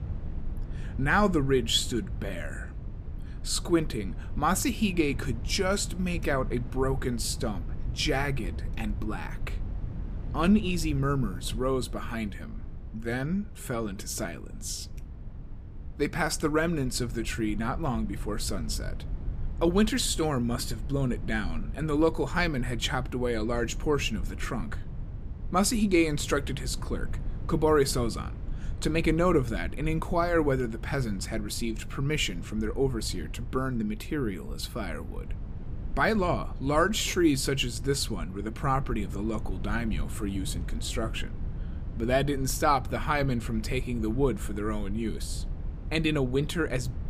Now the ridge stood bare. Squinting, Masahige could just make out a broken stump, jagged and black. Uneasy murmurs rose behind him, then fell into silence. They passed the remnants of the tree not long before sunset. A winter storm must have blown it down, and the local hymen had chopped away a large portion of the trunk. Masahige instructed his clerk, Kobori Sozan, to make a note of that and inquire whether the peasants had received permission from their overseer to burn the material as firewood. By law, large trees such as this one were the property of the local daimyo for use in construction, but that didn't stop the hymen from taking the wood for their own use. And in a winter as